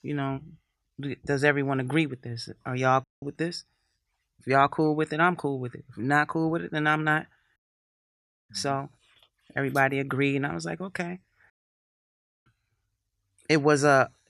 you know, does everyone agree with this? Are y'all with this? If y'all cool with it, I'm cool with it. If you're not cool with it, then I'm not. So everybody agreed, and I was like, okay. it was a